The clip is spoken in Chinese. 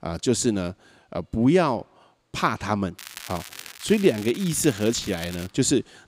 啊，就是呢，呃，不要怕他们，好，所以两个意思合起来呢，就是